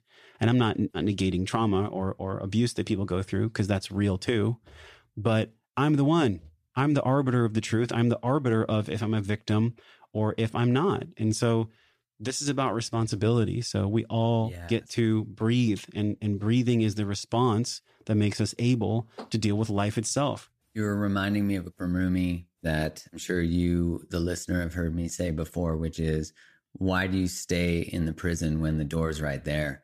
And I'm not negating trauma or, or abuse that people go through because that's real too. But I'm the one. I'm the arbiter of the truth. I'm the arbiter of if I'm a victim or if I'm not. And so this is about responsibility. So we all yes. get to breathe, and, and breathing is the response that makes us able to deal with life itself. You're reminding me of a Pramrumi that i'm sure you the listener have heard me say before which is why do you stay in the prison when the door's right there